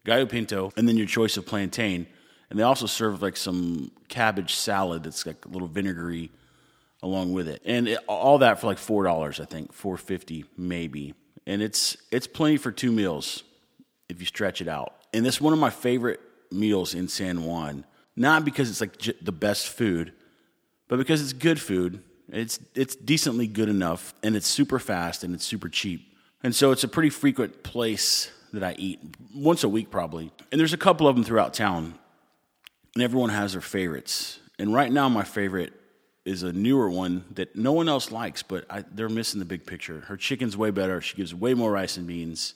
gallo pinto, and then your choice of plantain. And they also serve like some cabbage salad that's like a little vinegary along with it. And it, all that for like $4, I think, four fifty maybe. And it's, it's plenty for two meals if you stretch it out. And it's one of my favorite meals in San Juan. Not because it's like j- the best food, but because it's good food. It's, it's decently good enough and it's super fast and it's super cheap. And so it's a pretty frequent place that I eat once a week, probably. And there's a couple of them throughout town and everyone has their favorites. And right now, my favorite is a newer one that no one else likes, but I, they're missing the big picture. Her chicken's way better. She gives way more rice and beans